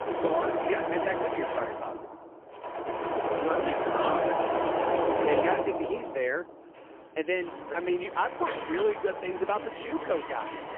guard. Yeah, maybe that could be your starting five. What about Nick Bronze? Yeah, you got to think that he's there. And then, the- I mean, you, I've heard really good things about the Juco guys.